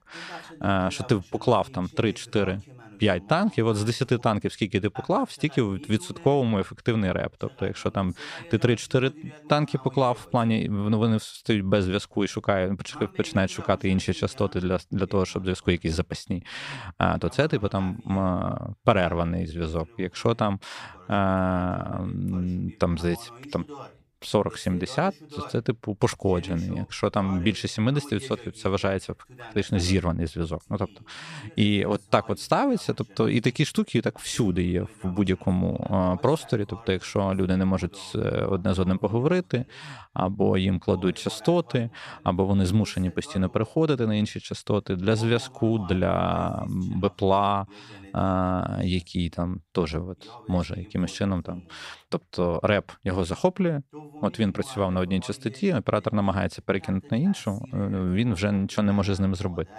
що ти поклав там 3-4. П'ять танків, от з десяти танків, скільки ти поклав, стільки в відсотковому ефективний реп. Тобто, якщо там ти 3-4 танки поклав в плані, ну, вони стоять без зв'язку і починають шукати інші частоти для, для того, щоб зв'язку якісь запасні, то це типу там перерваний зв'язок. Якщо там, там, там 40-70, то це типу пошкоджений. Якщо там більше 70%, це вважається фактично зірваний зв'язок. Ну, тобто, І от так от ставиться. Тобто, і такі штуки і так всюди є в будь-якому uh, просторі. Тобто, якщо люди не можуть одне з одним поговорити, або їм кладуть частоти, або вони змушені постійно переходити на інші частоти для зв'язку, для бепла, uh, який там теж може якимось чином там... тобто, реп його захоплює. От він працював на одній частоті, оператор намагається перекинути на іншу, він вже нічого не може з ним зробити.